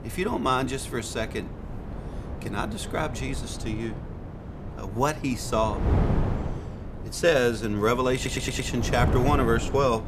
if you don't mind just for a second can I describe Jesus to you, uh, what he saw? It says in Revelation chapter 1, verse 12